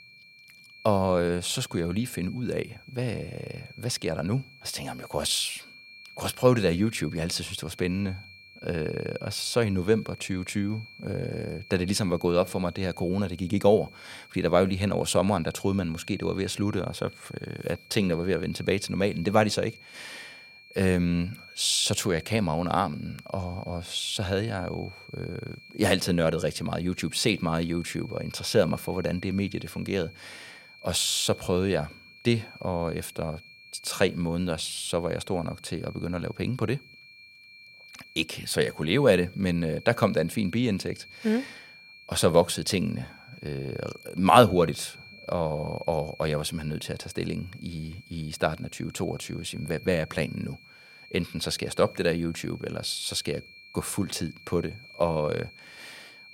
og uh, så skulle jeg jo lige finde ud af, hvad, hvad sker der nu. Og så tænkte, at jeg tænker, om jeg også kunne også prøve det der YouTube, jeg altid synes, det var spændende. Øh, og så i november 2020, øh, da det ligesom var gået op for mig, det her corona, det gik ikke over. Fordi der var jo lige hen over sommeren, der troede man måske, det var ved at slutte, og så øh, at tingene var ved at vende tilbage til normalen. Det var de så ikke. Øh, så tog jeg kameraet under armen, og, og, så havde jeg jo... Øh, jeg har altid nørdet rigtig meget YouTube, set meget YouTube, og interesseret mig for, hvordan det medie, det fungerede. Og så prøvede jeg det, og efter tre måneder, så var jeg stor nok til at begynde at lave penge på det. Ikke så jeg kunne leve af det, men øh, der kom der en fin biindtægt. Mm. Og så voksede tingene øh, meget hurtigt, og, og, og jeg var simpelthen nødt til at tage stilling i, i starten af 2022 og sige, hvad, hvad er planen nu? Enten så skal jeg stoppe det der YouTube, eller så skal jeg gå fuld tid på det, og øh,